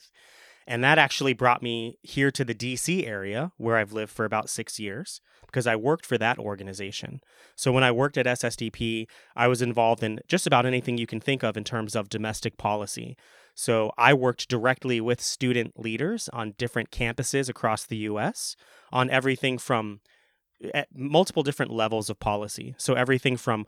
And that actually brought me here to the DC area where I've lived for about six years because I worked for that organization. So, when I worked at SSDP, I was involved in just about anything you can think of in terms of domestic policy. So, I worked directly with student leaders on different campuses across the US on everything from at multiple different levels of policy. So, everything from